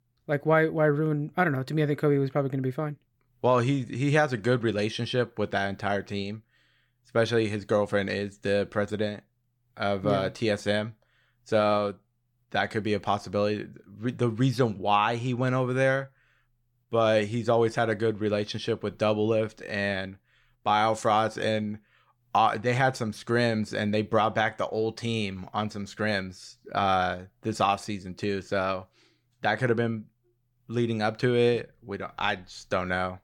Like, why why ruin? I don't know. To me, I think Kobe was probably gonna be fine well he he has a good relationship with that entire team especially his girlfriend is the president of yeah. uh, TSM so that could be a possibility Re- the reason why he went over there but he's always had a good relationship with double lift and biofrost and uh, they had some scrims and they brought back the old team on some scrims uh, this off season too so that could have been leading up to it we don't, I just don't know